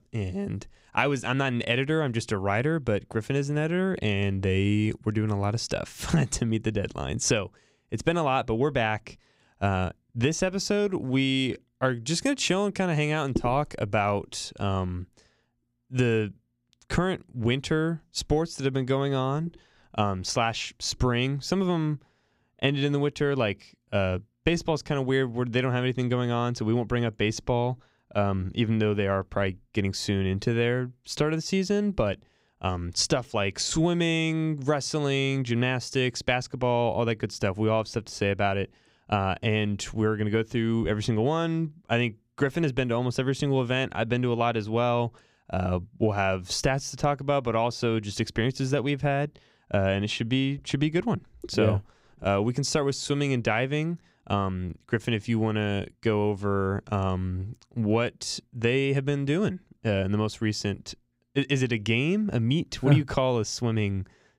and i was i'm not an editor i'm just a writer but griffin is an editor and they were doing a lot of stuff to meet the deadline so it's been a lot but we're back uh, this episode we are just going to chill and kind of hang out and talk about um, the current winter sports that have been going on um, slash spring some of them Ended in the winter. Like uh, baseball is kind of weird. We're, they don't have anything going on, so we won't bring up baseball, um, even though they are probably getting soon into their start of the season. But um, stuff like swimming, wrestling, gymnastics, basketball, all that good stuff. We all have stuff to say about it, uh, and we're going to go through every single one. I think Griffin has been to almost every single event. I've been to a lot as well. Uh, we'll have stats to talk about, but also just experiences that we've had, uh, and it should be should be a good one. So. Yeah. Uh, we can start with swimming and diving um, griffin if you want to go over um, what they have been doing uh, in the most recent is it a game a meet what do you call a swimming